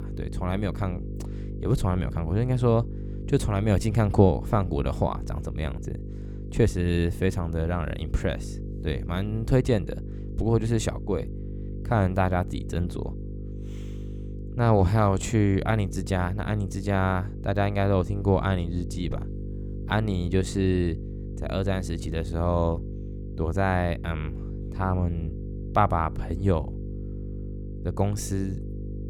。对，从来没有看，也不从来没有看过，就应该说就从来没有近看过范古的画长什么样子。确实非常的让人 impress。对，蛮推荐的，不过就是小贵，看大家自己斟酌。那我还有去安妮之家，那安妮之家大家应该都有听过《安妮日记》吧？安妮就是在二战时期的时候躲在嗯他们爸爸朋友的公司